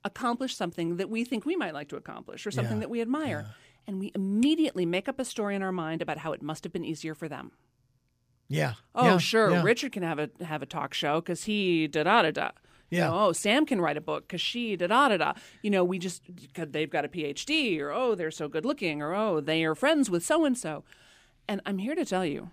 accomplish something that we think we might like to accomplish, or something yeah. that we admire, yeah. and we immediately make up a story in our mind about how it must have been easier for them. Yeah. Oh yeah. sure, yeah. Richard can have a have a talk show because he da da da da. Yeah. You know, oh, Sam can write a book because she, da da da da. You know, we just, cause they've got a PhD, or oh, they're so good looking, or oh, they are friends with so and so. And I'm here to tell you,